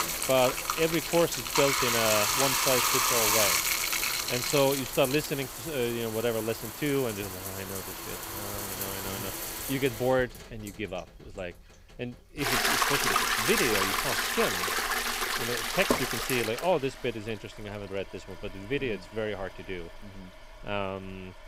but every course is built in a one-size-fits-all way, and so you start listening to uh, you know whatever lesson two, and you're like, oh, I know this shit, oh, I know, I know, I know. you get bored and you give up. It's like, and if it's especially if it's video, you can't skim. In a text, you can see like, oh, this bit is interesting. I haven't read this one, but the video, mm. it's very hard to do. Mm-hmm. Um,